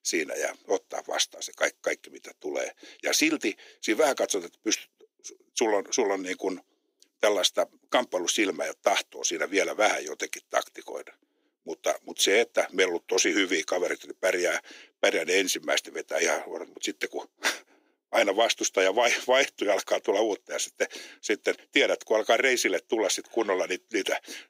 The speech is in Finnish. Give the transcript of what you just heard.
siinä ja, ottaa vastaan se kaikki, kaikki, mitä tulee. Ja silti siinä vähän katsotaan, että pystyt, sulla on, sulla on niin tällaista kamppailusilmää ja tahtoa siinä vielä vähän jotenkin taktikoida. Mutta, mutta se, että meillä on tosi hyviä kaverit, niin pärjää, pärjää ne ensimmäistä vetää ihan huonot. Mutta sitten kun Aina vastustaja vaihtuu ja alkaa tulla uutta ja sitten, sitten tiedät, kun alkaa reisille tulla sitten kunnolla niitä